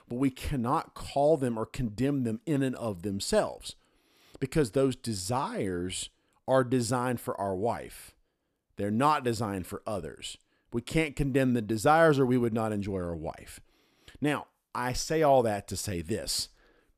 but we cannot call them or condemn them in and of themselves because those desires are designed for our wife. They're not designed for others. We can't condemn the desires or we would not enjoy our wife. Now, I say all that to say this